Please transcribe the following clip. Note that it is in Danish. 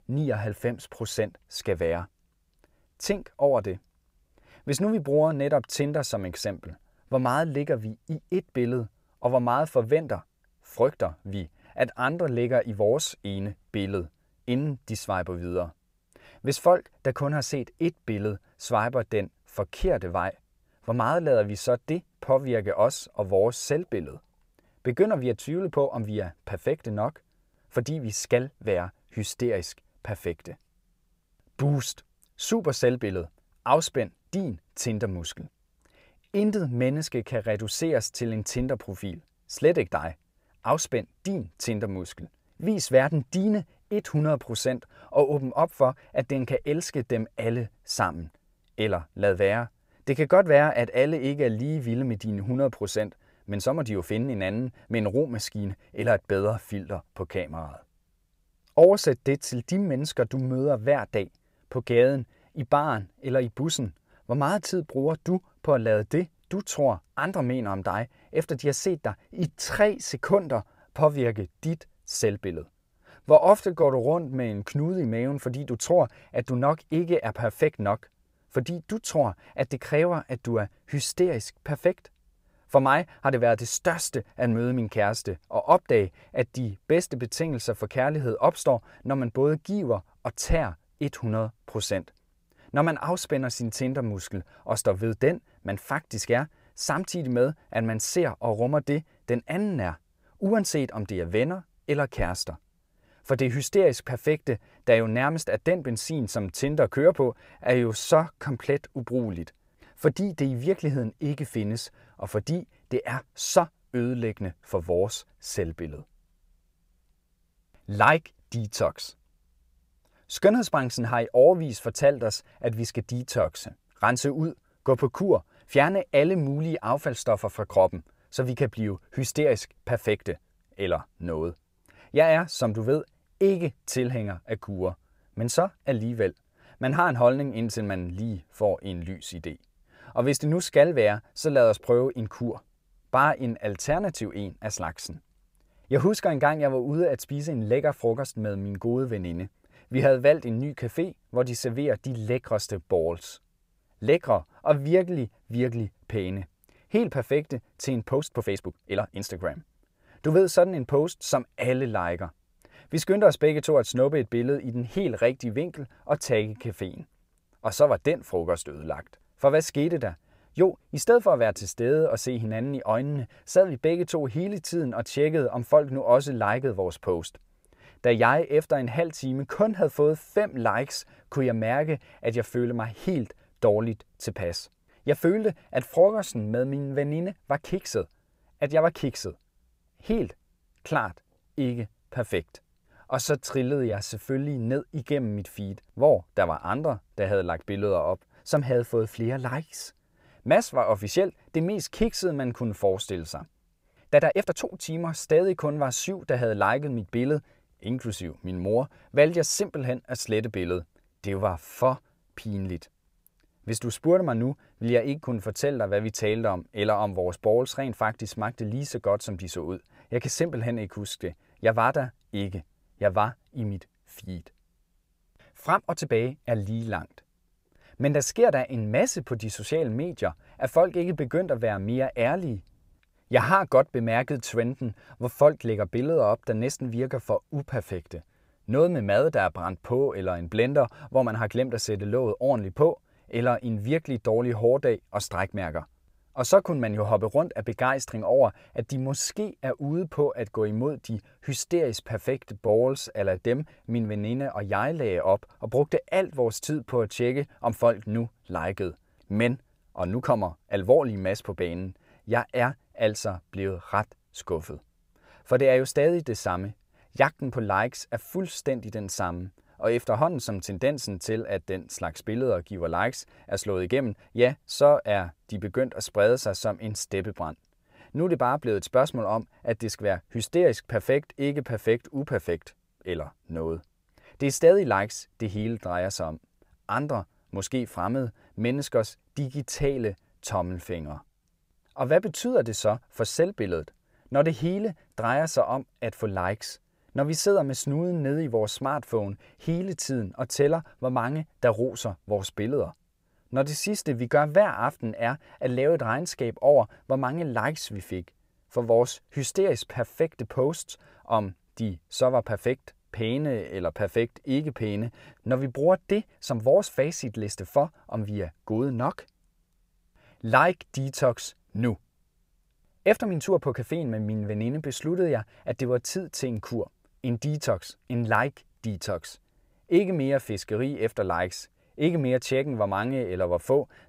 99% skal være. Tænk over det. Hvis nu vi bruger netop Tinder som eksempel, hvor meget ligger vi i et billede, og hvor meget forventer, frygter vi, at andre ligger i vores ene billede, inden de swiper videre. Hvis folk, der kun har set et billede, swiper den forkerte vej, hvor meget lader vi så det påvirke os og vores selvbillede? Begynder vi at tvivle på, om vi er perfekte nok? Fordi vi skal være hysterisk perfekte. Boost. Super selvbillede. Afspænd din tindermuskel. Intet menneske kan reduceres til en tinderprofil. Slet ikke dig. Afspænd din tindermuskel. Vis verden dine 100% og åbn op for, at den kan elske dem alle sammen. Eller lad være. Det kan godt være, at alle ikke er lige vilde med dine 100%, men så må de jo finde en anden med en romaskine eller et bedre filter på kameraet. Oversæt det til de mennesker, du møder hver dag. På gaden, i baren eller i bussen, hvor meget tid bruger du på at lade det, du tror, andre mener om dig, efter de har set dig i tre sekunder påvirke dit selvbillede? Hvor ofte går du rundt med en knude i maven, fordi du tror, at du nok ikke er perfekt nok? Fordi du tror, at det kræver, at du er hysterisk perfekt? For mig har det været det største at møde min kæreste og opdage, at de bedste betingelser for kærlighed opstår, når man både giver og tager 100 procent. Når man afspænder sin tindermuskel og står ved den, man faktisk er, samtidig med, at man ser og rummer det, den anden er, uanset om det er venner eller kærester. For det hysterisk perfekte, der jo nærmest er den benzin, som Tinder kører på, er jo så komplet ubrugeligt. Fordi det i virkeligheden ikke findes, og fordi det er så ødelæggende for vores selvbillede. Like Detox Skønhedsbranchen har i overvis fortalt os, at vi skal detoxe, rense ud, gå på kur, fjerne alle mulige affaldsstoffer fra kroppen, så vi kan blive hysterisk perfekte eller noget. Jeg er, som du ved, ikke tilhænger af kur, men så alligevel. Man har en holdning, indtil man lige får en lys idé. Og hvis det nu skal være, så lad os prøve en kur. Bare en alternativ en af slagsen. Jeg husker engang, jeg var ude at spise en lækker frokost med min gode veninde, vi havde valgt en ny café, hvor de serverer de lækreste balls. Lækre og virkelig, virkelig pæne. Helt perfekte til en post på Facebook eller Instagram. Du ved, sådan en post, som alle liker. Vi skyndte os begge to at snuppe et billede i den helt rigtige vinkel og tage caféen. Og så var den frokost ødelagt. For hvad skete der? Jo, i stedet for at være til stede og se hinanden i øjnene, sad vi begge to hele tiden og tjekkede, om folk nu også likede vores post. Da jeg efter en halv time kun havde fået 5 likes, kunne jeg mærke, at jeg følte mig helt dårligt tilpas. Jeg følte, at frokosten med min veninde var kikset. At jeg var kikset. Helt klart ikke perfekt. Og så trillede jeg selvfølgelig ned igennem mit feed, hvor der var andre, der havde lagt billeder op, som havde fået flere likes. Mass var officielt det mest kiksede, man kunne forestille sig. Da der efter to timer stadig kun var syv, der havde liket mit billede, inklusiv min mor, valgte jeg simpelthen at slette billedet. Det var for pinligt. Hvis du spurgte mig nu, ville jeg ikke kunne fortælle dig, hvad vi talte om, eller om vores balls rent faktisk smagte lige så godt, som de så ud. Jeg kan simpelthen ikke huske det. Jeg var der ikke. Jeg var i mit feed. Frem og tilbage er lige langt. Men der sker der en masse på de sociale medier, at folk ikke begyndt at være mere ærlige jeg har godt bemærket trenden, hvor folk lægger billeder op, der næsten virker for uperfekte. Noget med mad, der er brændt på, eller en blender, hvor man har glemt at sætte låget ordentligt på, eller en virkelig dårlig hårdag og strækmærker. Og så kunne man jo hoppe rundt af begejstring over, at de måske er ude på at gå imod de hysterisk perfekte balls, eller dem, min veninde og jeg lagde op, og brugte alt vores tid på at tjekke, om folk nu likede. Men, og nu kommer alvorlig mas på banen, jeg er altså blevet ret skuffet. For det er jo stadig det samme. Jagten på likes er fuldstændig den samme. Og efterhånden som tendensen til at den slags billeder giver likes er slået igennem, ja, så er de begyndt at sprede sig som en steppebrand. Nu er det bare blevet et spørgsmål om at det skal være hysterisk perfekt, ikke perfekt, uperfekt eller noget. Det er stadig likes, det hele drejer sig om. Andre måske fremmede menneskers digitale tommelfingre. Og hvad betyder det så for selvbilledet, når det hele drejer sig om at få likes? Når vi sidder med snuden nede i vores smartphone hele tiden og tæller, hvor mange der roser vores billeder? Når det sidste, vi gør hver aften, er at lave et regnskab over, hvor mange likes vi fik? For vores hysterisk perfekte posts, om de så var perfekt pæne eller perfekt ikke pæne, når vi bruger det som vores facitliste for, om vi er gode nok? Like Detox nu. Efter min tur på caféen med min veninde besluttede jeg, at det var tid til en kur, en detox, en like detox. Ikke mere fiskeri efter likes, ikke mere tjekken, hvor mange eller hvor få